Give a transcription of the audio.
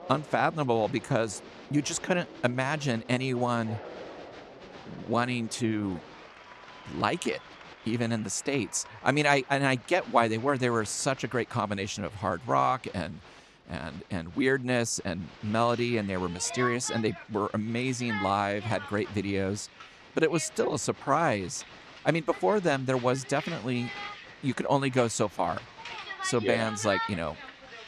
unfathomable because you just couldn't imagine anyone wanting to like it, even in the States. I mean, I and I get why they were. They were such a great combination of hard rock and and and weirdness and melody and they were mysterious and they were amazing live, had great videos, but it was still a surprise. I mean, before them there was definitely you could only go so far so bands yeah. like you know